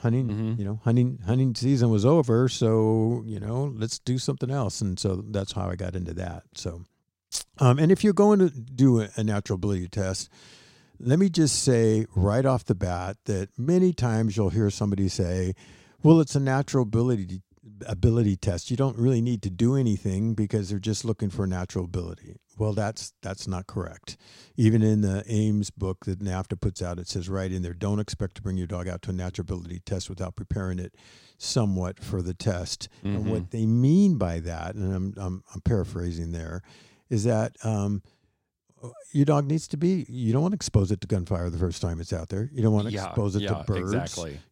hunting mm-hmm. you know hunting hunting season was over so you know let's do something else and so that's how i got into that so um and if you're going to do a, a natural ability test let me just say right off the bat that many times you'll hear somebody say well it's a natural ability to ability test you don't really need to do anything because they're just looking for natural ability well that's that's not correct even in the Ames book that NAFTA puts out it says right in there don't expect to bring your dog out to a natural ability test without preparing it somewhat for the test mm-hmm. and what they mean by that and i'm I'm, I'm paraphrasing there is that um, your dog needs to be, you don't want to expose it to gunfire the first time it's out there. You don't want to yeah, expose it yeah, to birds. Exactly.